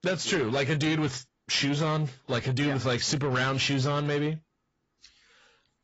That's what? true. Like a dude with shoes on. Like a dude yeah. with like super round shoes on, maybe.